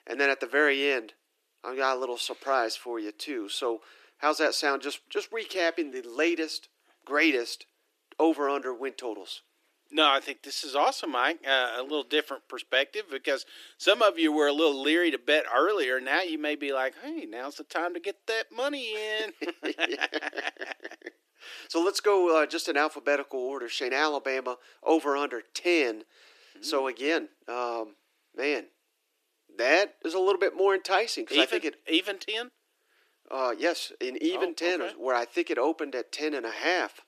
and then at the very end i got a little surprise for you too so how's that sound just just recapping the latest greatest over under wind totals no, I think this is awesome, Mike. Uh, a little different perspective because some of you were a little leery to bet earlier. Now you may be like, "Hey, now's the time to get that money in." so let's go uh, just in alphabetical order. Shane, Alabama, over under ten. Mm-hmm. So again, um, man, that is a little bit more enticing even, I think it even ten. Uh, yes, in even oh, ten, okay. where I think it opened at ten and a half.